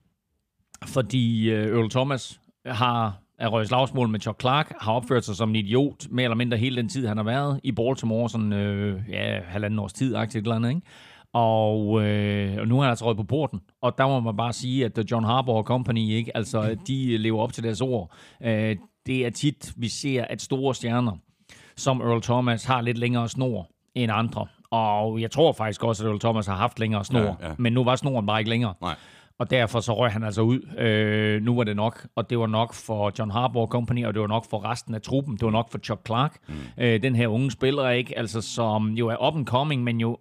fordi øh, Earl Thomas har... Er røg slagsmål med Chuck Clark, har opført sig som en idiot, mere eller mindre hele den tid, han har været i Baltimore, sådan øh, ja, halvanden års tid, agtid, et eller andet. Ikke? Og øh, nu er han altså røget på porten. Og der må man bare sige, at John Harbour og Company ikke? Altså, de lever op til deres ord. Øh, det er tit, vi ser, at store stjerner, som Earl Thomas, har lidt længere snor end andre. Og jeg tror faktisk også, at Earl Thomas har haft længere snor, ja, ja. men nu var snoren bare ikke længere. Nej. Og derfor så røg han altså ud. Øh, nu var det nok. Og det var nok for John Harbour Company, og det var nok for resten af truppen. Det var nok for Chuck Clark. Øh, den her unge spiller, ikke? Altså, som jo er up and coming, men jo